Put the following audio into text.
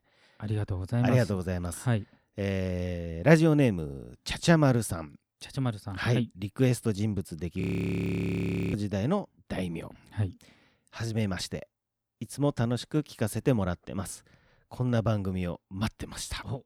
。ありがとうございます。ありがとうございます。はい。えー、ラジオネームチャチャマルさん。チャチャマルさん、はい。はい。リクエスト人物出来時代の大名。はい。はじめまして。いつも楽しく聞かせてもらってます。こんな番組を待ってました